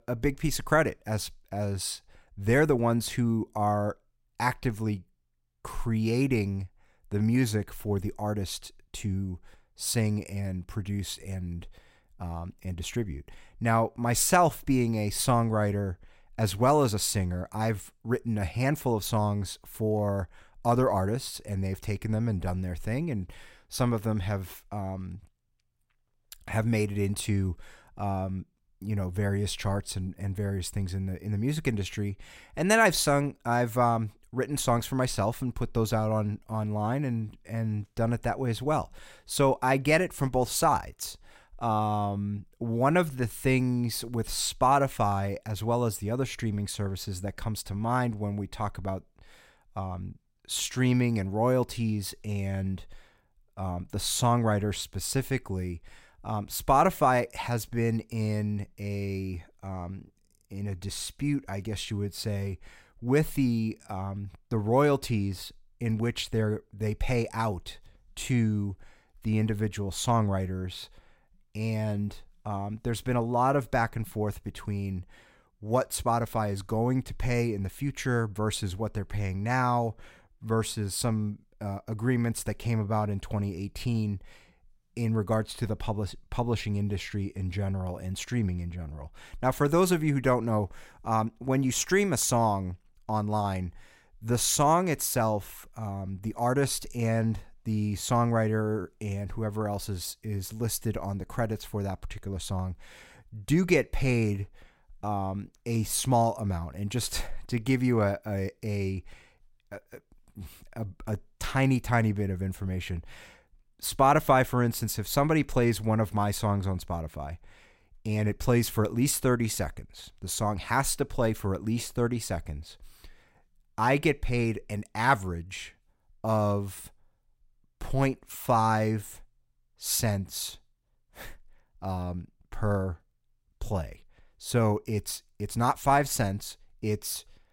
a, a big piece of credit as as. They're the ones who are actively creating the music for the artist to sing and produce and um, and distribute. Now, myself being a songwriter as well as a singer, I've written a handful of songs for other artists, and they've taken them and done their thing. And some of them have um, have made it into. Um, you know various charts and, and various things in the in the music industry, and then I've sung, I've um, written songs for myself and put those out on online and and done it that way as well. So I get it from both sides. Um, one of the things with Spotify as well as the other streaming services that comes to mind when we talk about um, streaming and royalties and um, the songwriter specifically. Um, Spotify has been in a um, in a dispute, I guess you would say, with the um, the royalties in which they they pay out to the individual songwriters, and um, there's been a lot of back and forth between what Spotify is going to pay in the future versus what they're paying now, versus some uh, agreements that came about in 2018. In regards to the public, publishing industry in general and streaming in general. Now, for those of you who don't know, um, when you stream a song online, the song itself, um, the artist, and the songwriter, and whoever else is is listed on the credits for that particular song, do get paid um, a small amount. And just to give you a a a a, a, a tiny tiny bit of information. Spotify, for instance, if somebody plays one of my songs on Spotify and it plays for at least 30 seconds, the song has to play for at least 30 seconds, I get paid an average of 0.5 cents um, per play. So it's, it's not five cents, it's